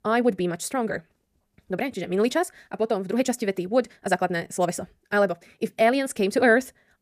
I would be much stronger. Dobre, čiže minulý čas a potom v druhej časti vety would a základné sloveso. Alebo if aliens came to earth,